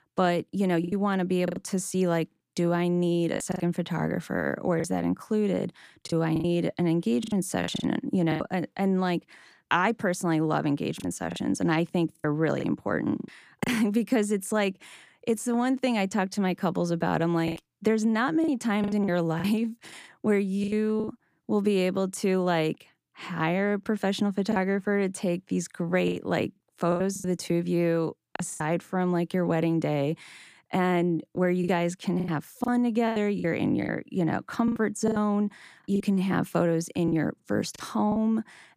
but you know you want to be able to see like do I need a second photographer or is that included? Do I need an engagement session? You know, and, and like I personally love engagement sessions and I think they're really important because it's like it's the one thing I talk to my couples about. I'm like there's not many times in your life where you will be able to like hire a professional photographer to take these great like photos of the two of you aside from like your wedding day. And where you guys can have fun together, you're in your, you know, comfort zone, you can have photos in your first home.